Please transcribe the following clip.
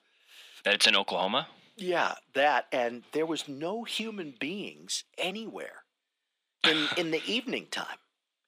That it's in Oklahoma? Yeah, that. And there was no human beings anywhere in, in the evening time